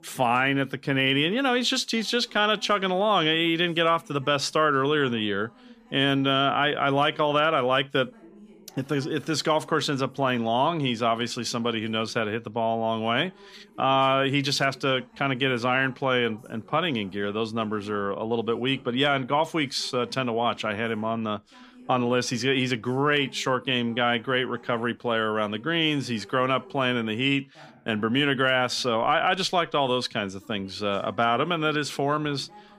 fine at the Canadian. You know, he's just he's just kind of chugging along. He didn't get off to the best start earlier in the year, and uh, I, I like all that. I like that if this, if this golf course ends up playing long, he's obviously somebody who knows how to hit the ball a long way. Uh, he just has to kind of get his iron play and, and putting in gear. Those numbers are a little bit weak, but yeah, and golf weeks uh, tend to watch. I had him on the on the list. He's he's a great short game guy, great recovery player around the greens. He's grown up playing in the heat and Bermuda grass, so I, I just liked all those kinds of things uh, about him. And that his form is